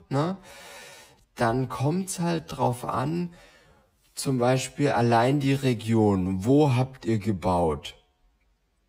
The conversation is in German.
ne? dann kommt es halt drauf an, zum Beispiel allein die Region, wo habt ihr gebaut?